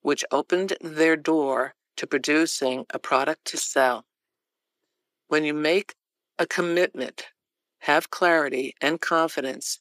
which opened their door to producing a product to sell. When you make a commitment, have clarity and confidence,